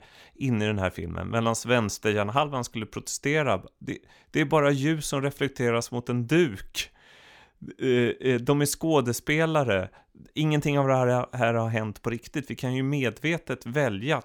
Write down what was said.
inne i den här filmen. Medan vänsterjärnhalvan skulle protestera, det, det är bara ljus som reflekteras mot en duk. De är skådespelare. Ingenting av det här, här har hänt på riktigt, vi kan ju medvetet välja